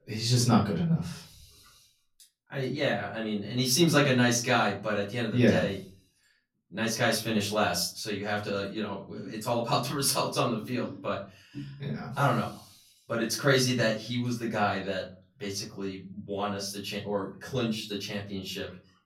he's just not good enough. I yeah, I mean, and he seems like a nice guy, but at the end of the yeah. day, nice guys finish last. So you have to, you know, it's all about the results on the field. But yeah, I don't know. But it's crazy that he was the guy that basically won us the champ or clinched the championship